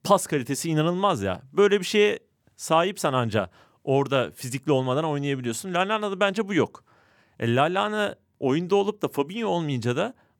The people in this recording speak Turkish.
pas kalitesi inanılmaz ya. Böyle bir şeye sahipsen ancak orada fizikli olmadan oynayabiliyorsun. Lallana'da bence bu yok. E Lallana oyunda olup da Fabinho olmayınca da